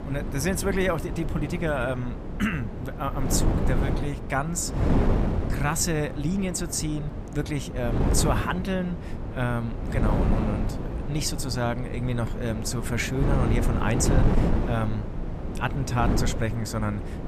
Und da sind jetzt wirklich auch die, die Politiker ähm, äh, am Zug, der wirklich ganz. Krasse Linien zu ziehen, wirklich ähm, zu handeln, ähm, genau, und, und, und nicht sozusagen irgendwie noch ähm, zu verschönern und hier von Einzelattentaten ähm, zu sprechen, sondern